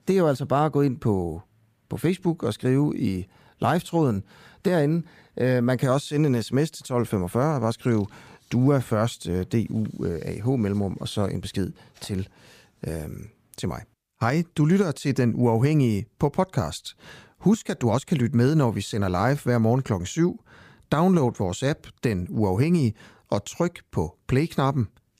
det er jo altså bare at gå ind på, på Facebook og skrive i live-tråden derinde. Øh, man kan også sende en sms til 1245 og bare skrive du er først øh, mellemrum og så en besked til øh, til mig. Hej, du lytter til Den Uafhængige på podcast. Husk, at du også kan lytte med, når vi sender live hver morgen kl. 7. Download vores app, Den Uafhængige, og tryk på play-knappen.